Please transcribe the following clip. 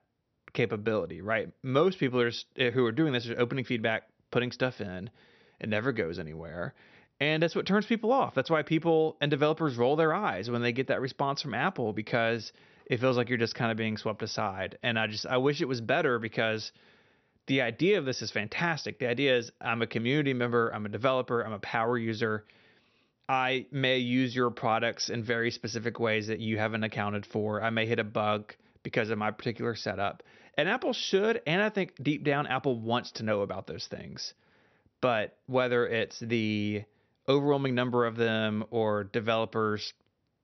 capability, right? Most people are, who are doing this are opening feedback, putting stuff in it never goes anywhere. And that's what turns people off. That's why people and developers roll their eyes when they get that response from Apple because it feels like you're just kind of being swept aside. And I just, I wish it was better because the idea of this is fantastic. The idea is I'm a community member, I'm a developer, I'm a power user. I may use your products in very specific ways that you haven't accounted for. I may hit a bug because of my particular setup. And Apple should. And I think deep down, Apple wants to know about those things. But whether it's the, Overwhelming number of them, or developers